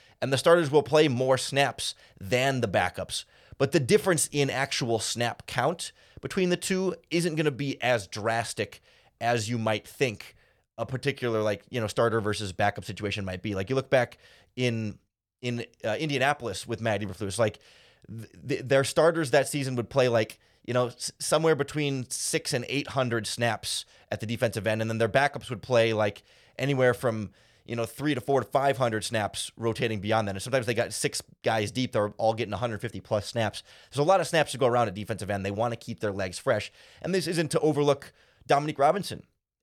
and the starters will play more snaps than the backups. But the difference in actual snap count between the two isn't going to be as drastic as you might think a particular like you know starter versus backup situation might be. Like you look back in in uh, Indianapolis with Matty Brevlous, like. Th- th- their starters that season would play like, you know, s- somewhere between 6 and 800 snaps at the defensive end and then their backups would play like anywhere from, you know, 3 to 4 to 500 snaps rotating beyond that. And sometimes they got six guys deep, they're all getting 150 plus snaps. There's so a lot of snaps to go around at defensive end. They want to keep their legs fresh. And this isn't to overlook Dominique Robinson